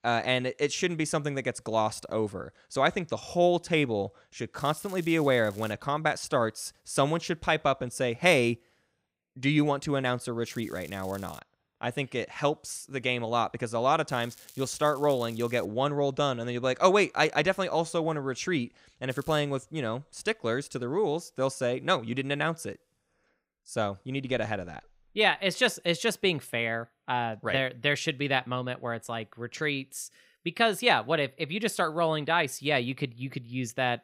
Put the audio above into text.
Uh, and it shouldn't be something that gets glossed over. So I think the whole table should constantly be aware of when a combat starts, someone should pipe up and say, hey, do you want to announce a retreat right now or not? I think it helps the game a lot because a lot of times you'll start rolling, you'll get one roll done and then you're like, Oh wait, I, I definitely also want to retreat. And if you're playing with, you know, sticklers to the rules, they'll say, no, you didn't announce it. So you need to get ahead of that. Yeah. It's just, it's just being fair. Uh, right. there, there should be that moment where it's like retreats because yeah. What if, if you just start rolling dice? Yeah. You could, you could use that